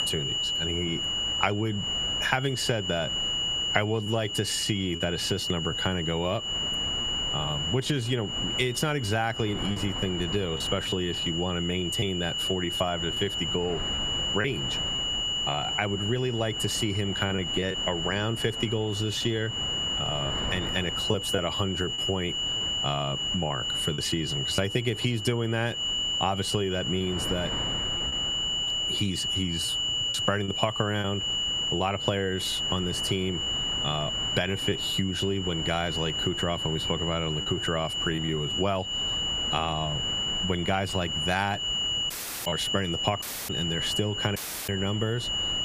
And he I would, having said that, I would like to see that assist number kind of go up, um, which is you know it's not exactly an easy thing to do, especially if you want to maintain that forty five to fifty goal range. Uh, I would really like to see him kind of get around 50 goals this year, uh, and and eclipse that 100 point uh, mark for the season. Because I think if he's doing that, obviously that means that he's he's spreading the puck around. A lot of players on this team uh, benefit hugely when guys like Kucherov, and we spoke about it on the Kucherov preview as well, uh, when guys like that. are spreading the puck around and they're still kind of their numbers.